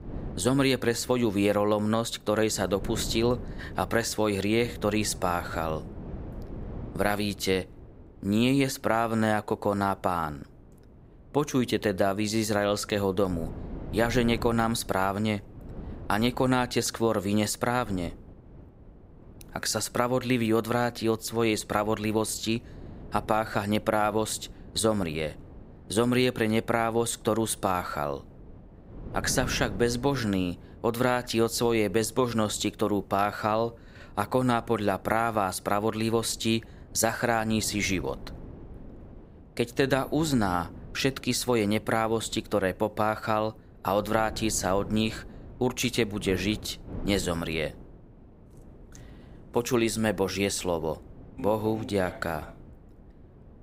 Zomrie pre svoju vierolomnosť, ktorej sa dopustil, a pre svoj hriech, ktorý spáchal. Vravíte, nie je správne ako koná pán. Počujte teda vy z izraelského domu, ja že nekonám správne a nekonáte skôr vy nesprávne. Ak sa spravodlivý odvráti od svojej spravodlivosti a pácha neprávosť, zomrie. Zomrie pre neprávosť, ktorú spáchal. Ak sa však bezbožný odvráti od svojej bezbožnosti, ktorú páchal, a koná podľa práva a spravodlivosti, zachráni si život. Keď teda uzná všetky svoje neprávosti, ktoré popáchal a odvráti sa od nich, určite bude žiť, nezomrie. Počuli sme Božie slovo. Bohu vďaka.